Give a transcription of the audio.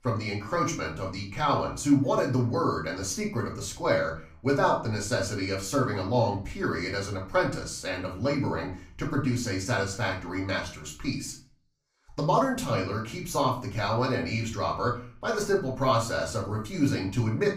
from the encroachment of the Cowans, who wanted the word and the secret of the square without the necessity of serving a long period as an apprentice and of laboring to produce a satisfactory master's piece. The modern Tyler keeps off the Cowan and eavesdropper by the simple process of refusing to admit